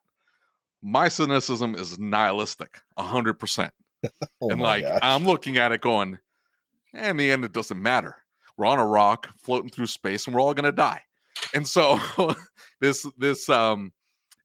my cynicism is nihilistic 100% oh and like i'm looking at it going eh, in the end it doesn't matter we're on a rock floating through space and we're all going to die and so this this um,